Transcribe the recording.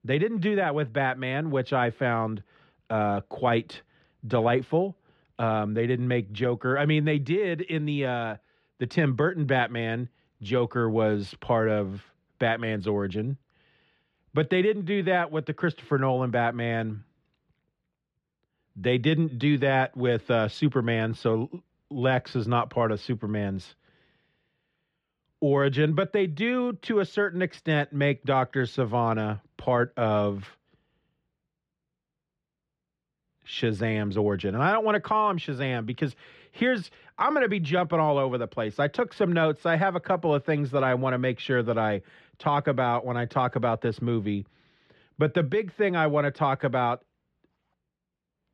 they didn't do that with Batman, which I found uh, quite delightful. Um, they didn't make Joker. I mean, they did in the uh, the Tim Burton Batman. Joker was part of Batman's origin, but they didn't do that with the Christopher Nolan Batman. They didn't do that with uh, Superman. So. Lex is not part of Superman's origin, but they do to a certain extent make Dr. Savannah part of Shazam's origin. And I don't want to call him Shazam because here's, I'm going to be jumping all over the place. I took some notes. I have a couple of things that I want to make sure that I talk about when I talk about this movie. But the big thing I want to talk about.